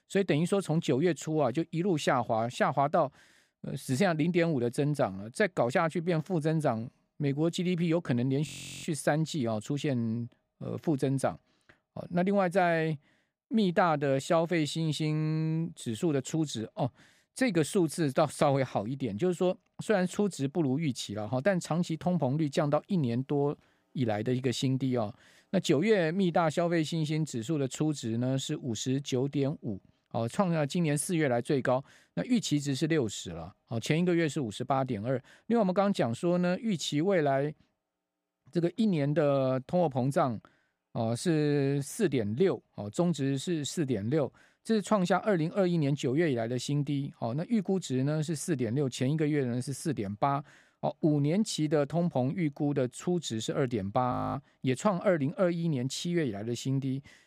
所以等于说从九月初啊就一路下滑，下滑到、呃、只实际上零点五的增长了。再搞下去变负增长，美国 GDP 有可能连续三季啊、哦、出现呃负增长。哦，那另外在密大的消费信心指数的初值哦，这个数字倒稍微好一点，就是说虽然初值不如预期了哈，但长期通膨率降到一年多以来的一个新低哦。那九月密大消费信心指数的初值呢是五十九点五，哦，创下今年四月来最高。那预期值是六十了，哦，前一个月是五十八点二。另外我们刚刚讲说呢，预期未来这个一年的通货膨胀。哦，是四点六哦，中值是四点六，这是创下二零二一年九月以来的新低。哦，那预估值呢是四点六，前一个月呢是四点八。哦，五年期的通膨预估的初值是二点八，也创二零二一年七月以来的新低